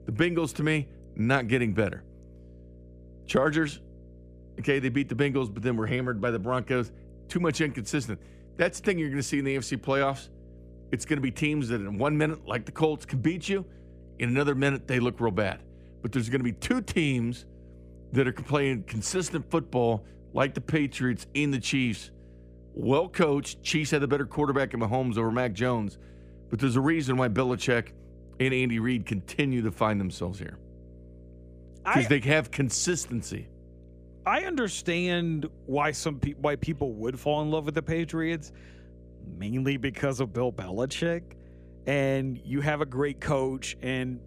The Bengals, to me, not getting better. Chargers, okay, they beat the Bengals, but then were hammered by the Broncos. Too much inconsistent. That's the thing you're going to see in the AFC playoffs. It's going to be teams that in one minute, like the Colts, can beat you. In another minute they look real bad. But there's gonna be two teams that are playing consistent football like the Patriots and the Chiefs. Well coached. Chiefs had the better quarterback in Mahomes over Mac Jones. But there's a reason why Belichick and Andy Reid continue to find themselves here. Because they have consistency. I understand why some pe- why people would fall in love with the Patriots mainly because of Bill Belichick and you have a great coach and